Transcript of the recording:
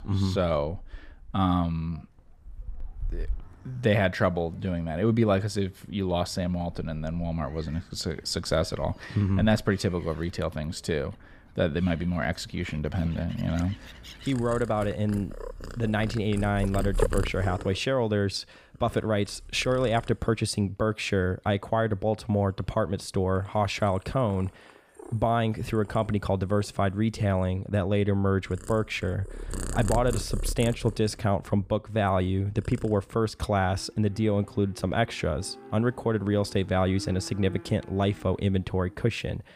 Mm-hmm. So, um they had trouble doing that it would be like as if you lost sam walton and then walmart wasn't a su- success at all mm-hmm. and that's pretty typical of retail things too that they might be more execution dependent you know he wrote about it in the 1989 letter to berkshire hathaway shareholders buffett writes shortly after purchasing berkshire i acquired a baltimore department store Hoschild cone buying through a company called diversified retailing that later merged with berkshire I bought at a substantial discount from book value. The people were first class, and the deal included some extras, unrecorded real estate values, and a significant LIFO inventory cushion.